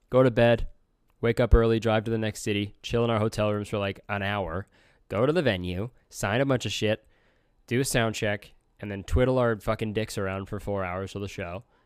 go to bed, wake up early, drive to the next city, chill in our hotel rooms for like an hour, go to the venue, sign a bunch of shit, do a sound check, and then twiddle our fucking dicks around for four hours for the show.